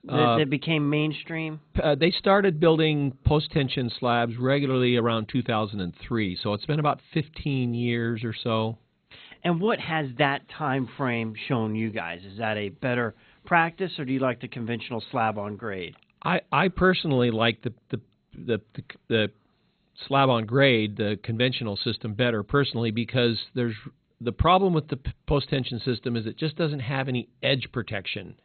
that uh, became mainstream uh, they started building post-tension slabs regularly around 2003 so it's been about 15 years or so and what has that time frame shown you guys is that a better practice or do you like the conventional slab on grade i i personally like the the the, the, the slab on grade the conventional system better personally because there's the problem with the post tension system is it just doesn't have any edge protection.